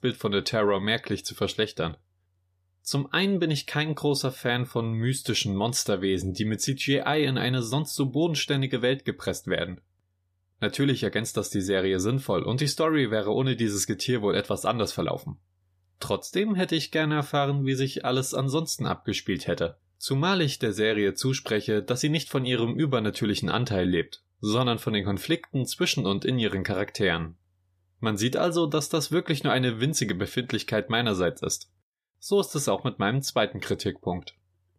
Bild von der Terror merklich zu verschlechtern. Zum einen bin ich kein großer Fan von mystischen Monsterwesen, die mit CGI in eine sonst so bodenständige Welt gepresst werden. Natürlich ergänzt das die Serie sinnvoll, und die Story wäre ohne dieses Getier wohl etwas anders verlaufen. Trotzdem hätte ich gerne erfahren, wie sich alles ansonsten abgespielt hätte, zumal ich der Serie zuspreche, dass sie nicht von ihrem übernatürlichen Anteil lebt, sondern von den Konflikten zwischen und in ihren Charakteren. Man sieht also, dass das wirklich nur eine winzige Befindlichkeit meinerseits ist. So ist es auch mit meinem zweiten Kritikpunkt.